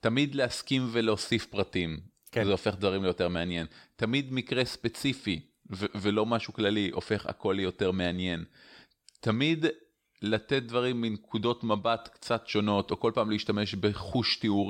תמיד להסכים ולהוסיף פרטים כן. זה הופך דברים ליותר מעניין. תמיד מקרה ספציפי ו, ולא משהו כללי הופך הכל יותר מעניין. תמיד לתת דברים מנקודות מבט קצת שונות או כל פעם להשתמש בחוש